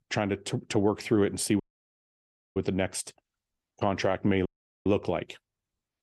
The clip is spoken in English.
trying to to, to work through it and see what the next contract may look like uh